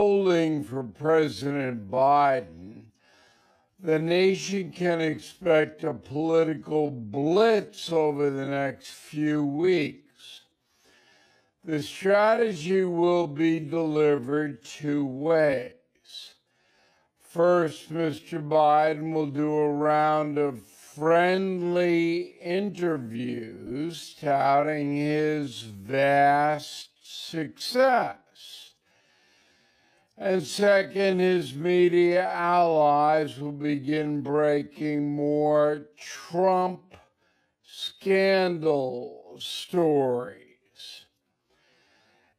for President Biden, the nation can expect a political blitz over the next few weeks. The strategy will be delivered two ways. First, Mr. Biden will do a round of friendly interviews touting his vast success. And second, his media allies will begin breaking more Trump scandal stories.